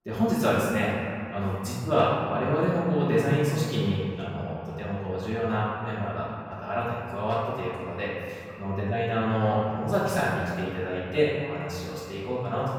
で、本日はですね、実は我々のデザイン組織にとても重要なメンバーがまた新たに加わったということで、このデザイナーの野崎さんに来ていただいてお話をしていこうかなと